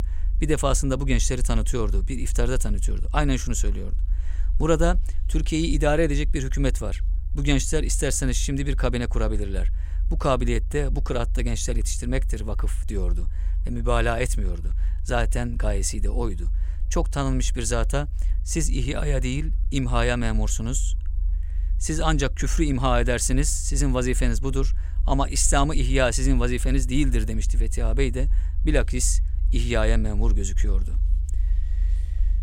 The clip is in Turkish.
Bir defasında bu gençleri tanıtıyordu, bir iftarda tanıtıyordu. Aynen şunu söylüyordu: Burada Türkiye'yi idare edecek bir hükümet var. Bu gençler isterseniz şimdi bir kabine kurabilirler. Bu kabiliyette, bu kıraatta gençler yetiştirmektir vakıf diyordu. Ve mübalağa etmiyordu. Zaten gayesi de oydu. Çok tanınmış bir zata, siz ihya'ya değil imhaya memursunuz. Siz ancak küfrü imha edersiniz, sizin vazifeniz budur. Ama İslam'ı ihya sizin vazifeniz değildir demişti Fethi Ağabey de. Bilakis ihya'ya memur gözüküyordu.